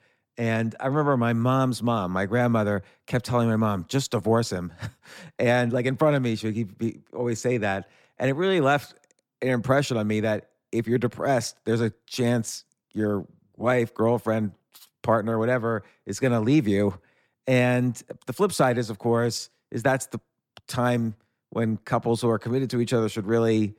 And I remember my mom's mom, my grandmother, kept telling my mom, just divorce him. and like in front of me, she would keep, be, always say that. And it really left an impression on me that if you're depressed, there's a chance your wife, girlfriend, partner, whatever is gonna leave you and the flip side is of course is that's the time when couples who are committed to each other should really